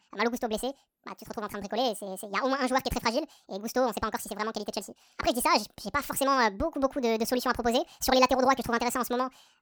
Malo Gusto blessé. Bah, tu te retrouves en train de bricoler. Et c'est, c'est, Il y a au moins un joueur qui est très fragile. Et Gusto, on ne sait pas encore si c'est vraiment qualité de Chelsea. Après, je dis ça, je n'ai pas forcément beaucoup beaucoup de, de solutions à proposer. Sur les latéraux droits que je trouve intéressant en ce moment,